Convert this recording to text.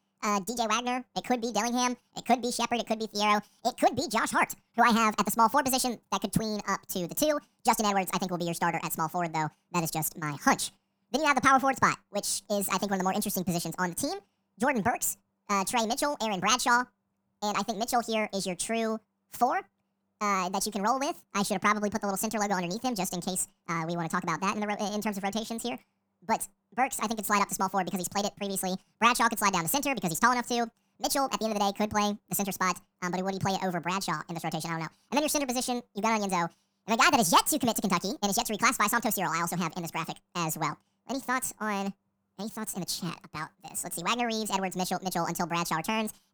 uh, DJ Wagner. It could be Dillingham. It could be Shepard. It could be Thierro. It could be Josh Hart, who I have at the small four position. That could tween up to the two. Justin Edwards, I think, will be your starter at small forward, though. That is just my hunch. Then you have the power forward spot, which is, I think, one of the more interesting positions on the team. Jordan Burks, uh, Trey Mitchell, Aaron Bradshaw, and I think Mitchell here is your true four uh, that you can roll with. I should have probably put the little center logo underneath him just in case. Uh, we want to talk about that in the ro- in terms of rotations here, but Burks I think could slide up to small forward because he's played it previously. Bradshaw could slide down to center because he's tall enough to Mitchell. At the end of the day, could play the center spot, um, but would he play it over Bradshaw in this rotation? I don't know. And then your center position, you got on Yenzo and the guy that is yet to commit to Kentucky and is yet to reclassify, Somto Cyril. I also have in this graphic as well. Any thoughts on any thoughts in the chat about this? Let's see. Wagner, Reeves, Edwards, Mitchell, Mitchell until Bradshaw returns,